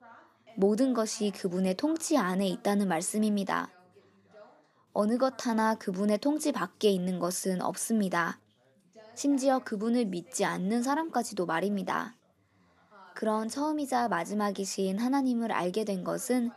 모든 것이 그분의 통치 안에 있다는 말씀입니다. 어느 것 하나 그분의 통치 밖에 있는 것은 없습니다. 심지어 그분을 믿지 않는 사람까지도 말입니다. 그런 처음이자 마지막이신 하나님을 알게 된 것은